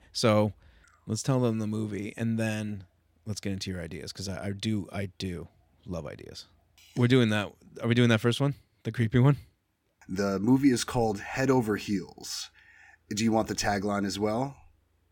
so let's tell them the movie and then let's get into your ideas because I, I do i do love ideas we're doing that are we doing that first one the creepy one the movie is called head over heels do you want the tagline as well